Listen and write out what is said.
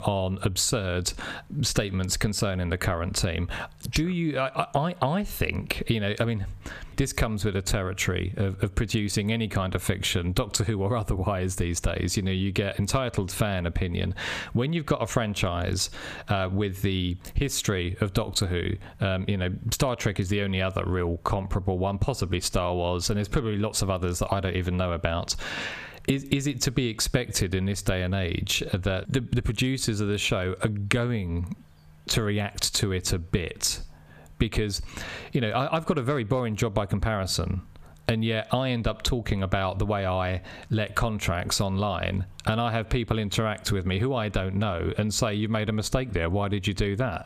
on absurd. Statements concerning the current team. Do sure. you, I, I, I think, you know, I mean, this comes with a territory of, of producing any kind of fiction, Doctor Who or otherwise, these days. You know, you get entitled fan opinion. When you've got a franchise uh, with the history of Doctor Who, um, you know, Star Trek is the only other real comparable one, possibly Star Wars, and there's probably lots of others that I don't even know about. Is is it to be expected in this day and age that the, the producers of the show are going to react to it a bit? Because, you know, I, I've got a very boring job by comparison and yet I end up talking about the way I let contracts online and I have people interact with me who I don't know and say, You've made a mistake there, why did you do that?